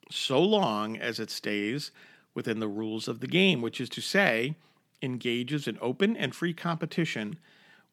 so long as it stays within the rules of the game, which is to say, engages in open and free competition